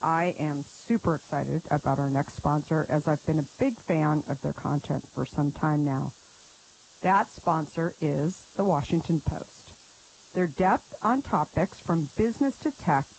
I am super excited about our next sponsor as I've been a big fan of their content for some time now. That sponsor is The Washington Post. Their depth on topics from business to tech